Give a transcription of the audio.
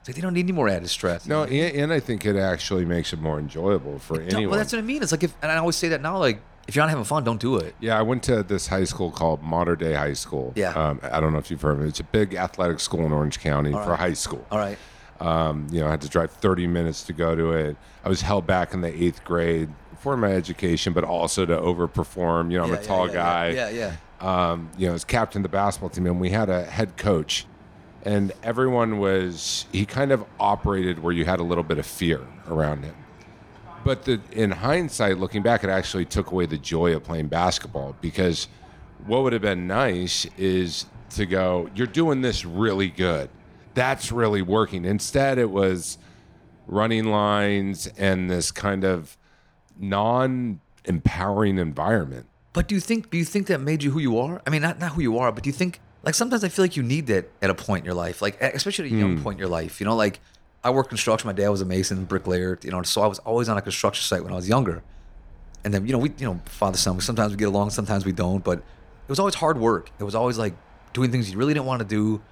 like they don't need any more added stress. No, and I think it actually makes it more enjoyable for anyone. Well, that's what I mean. It's like if and I always say that now, like. If you're not having fun, don't do it. Yeah, I went to this high school called Modern Day High School. Yeah. Um, I don't know if you've heard of it. It's a big athletic school in Orange County right. for high school. All right. Um, you know, I had to drive 30 minutes to go to it. I was held back in the eighth grade for my education, but also to overperform. You know, yeah, I'm a yeah, tall yeah, guy. Yeah, yeah. yeah. Um, you know, I was captain of the basketball team, and we had a head coach, and everyone was, he kind of operated where you had a little bit of fear around him. But the in hindsight, looking back, it actually took away the joy of playing basketball because what would have been nice is to go, you're doing this really good. That's really working. Instead, it was running lines and this kind of non empowering environment. But do you think do you think that made you who you are? I mean, not, not who you are, but do you think like sometimes I feel like you need that at a point in your life, like especially at a young know, mm. point in your life, you know, like I worked construction. My dad was a mason, bricklayer. You know, so I was always on a construction site when I was younger. And then, you know, we, you know, father son. Sometimes we get along. Sometimes we don't. But it was always hard work. It was always like doing things you really didn't want to do,